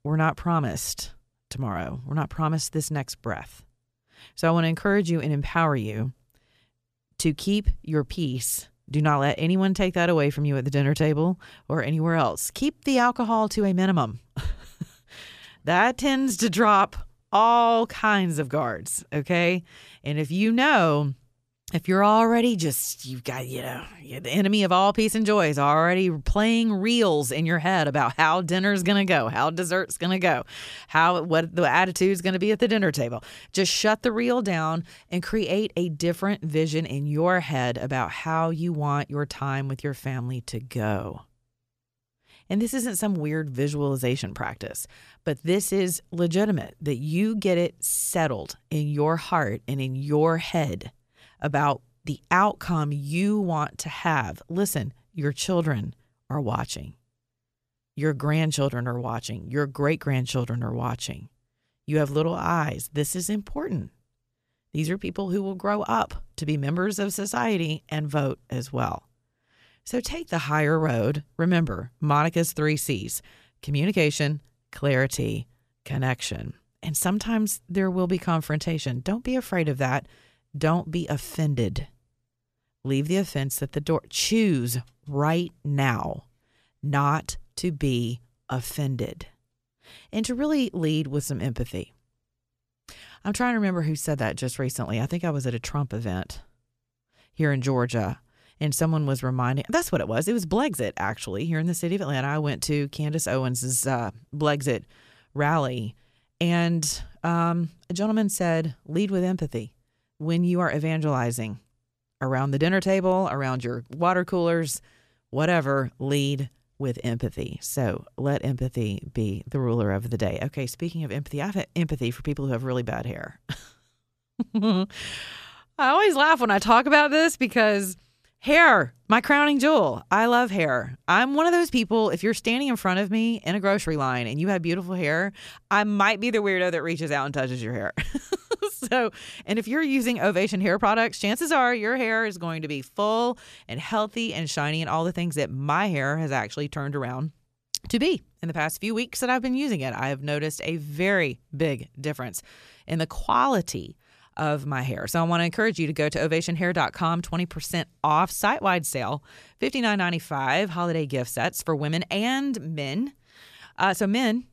We're not promised tomorrow. We're not promised this next breath. So I want to encourage you and empower you to keep your peace. Do not let anyone take that away from you at the dinner table or anywhere else. Keep the alcohol to a minimum. that tends to drop all kinds of guards, okay? And if you know, if you're already just, you've got, you know, you're the enemy of all peace and joy is already playing reels in your head about how dinner's gonna go, how dessert's gonna go, how, what the attitude's gonna be at the dinner table. Just shut the reel down and create a different vision in your head about how you want your time with your family to go. And this isn't some weird visualization practice, but this is legitimate that you get it settled in your heart and in your head. About the outcome you want to have. Listen, your children are watching. Your grandchildren are watching. Your great grandchildren are watching. You have little eyes. This is important. These are people who will grow up to be members of society and vote as well. So take the higher road. Remember, Monica's three C's communication, clarity, connection. And sometimes there will be confrontation. Don't be afraid of that. Don't be offended. Leave the offense at the door. Choose right now not to be offended. And to really lead with some empathy. I'm trying to remember who said that just recently. I think I was at a Trump event here in Georgia, and someone was reminding, that's what it was. It was Blexit actually. here in the city of Atlanta. I went to Candace Owens's uh, Blexit rally, and um, a gentleman said, "Lead with empathy when you are evangelizing around the dinner table around your water coolers whatever lead with empathy so let empathy be the ruler of the day okay speaking of empathy i have empathy for people who have really bad hair i always laugh when i talk about this because hair my crowning jewel i love hair i'm one of those people if you're standing in front of me in a grocery line and you have beautiful hair i might be the weirdo that reaches out and touches your hair so and if you're using ovation hair products chances are your hair is going to be full and healthy and shiny and all the things that my hair has actually turned around to be in the past few weeks that i've been using it i have noticed a very big difference in the quality of my hair so i want to encourage you to go to ovationhair.com 20% off site-wide sale 59.95 holiday gift sets for women and men uh, so men